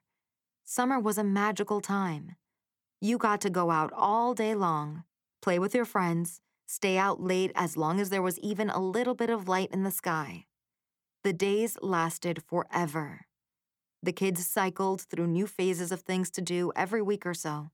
Summer was a magical time. You got to go out all day long, play with your friends, Stay out late as long as there was even a little bit of light in the sky. The days lasted forever. The kids cycled through new phases of things to do every week or so.